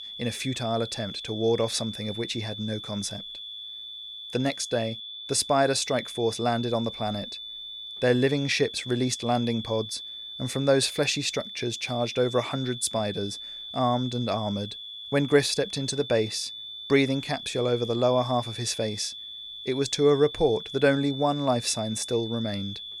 in a futile attempt to ward off something of which he had no concept. The next day, the Spider Strike Force landed on the planet. Their living ships released landing pods, and from those fleshy structures charged over a hundred spiders, armed and armored. When Griff stepped into the base, breathing capsule over the lower half of his face, it was to a report that only one life sign still remained.